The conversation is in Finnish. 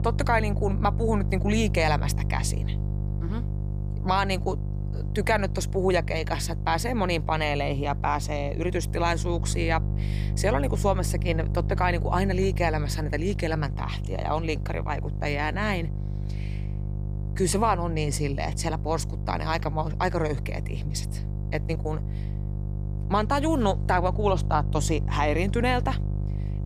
totta kai niin kun mä puhun nyt niin kun liike-elämästä käsin. Mm-hmm. Mä oon niin kun tykännyt tuossa puhuja keikassa, että pääsee moniin paneeleihin ja pääsee yritystilaisuuksiin. Ja siellä on niin Suomessakin, totta kai niin aina liike-elämässä näitä liike-elämän tähtiä ja on linkkarivaikuttajia ja näin. Kyse vaan on niin silleen, että siellä porskuttaa ne aika, aika röyhkeät ihmiset. Et niin kun, mä oon tajunnut, tämä voi kuulostaa tosi häirintyneeltä,